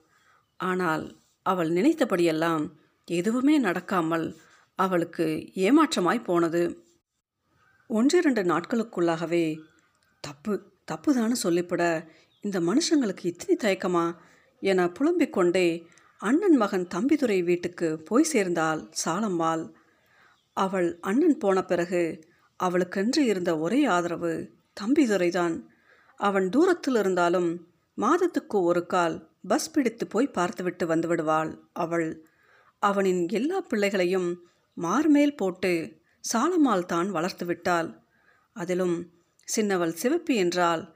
ஆனால் அவள் நினைத்தபடியெல்லாம் எதுவுமே நடக்காமல் அவளுக்கு ஏமாற்றமாய் போனது ஒன்றிரண்டு நாட்களுக்குள்ளாகவே தப்பு தப்பு தான் இந்த மனுஷங்களுக்கு இத்தனை தயக்கமா என புலம்பிக்கொண்டே அண்ணன் மகன் தம்பிதுரை வீட்டுக்கு போய் சேர்ந்தால் சாலம்மாள் அவள் அண்ணன் போன பிறகு அவளுக்கென்று இருந்த ஒரே ஆதரவு தம்பிதுரைதான் அவன் தூரத்தில் இருந்தாலும் மாதத்துக்கு ஒரு கால் பஸ் பிடித்து போய் பார்த்துவிட்டு வந்துவிடுவாள் அவள் அவனின் எல்லா பிள்ளைகளையும் மார்மேல் போட்டு சாலமால்தான் வளர்த்து விட்டாள் அதிலும் சின்னவள் சிவப்பி என்றால்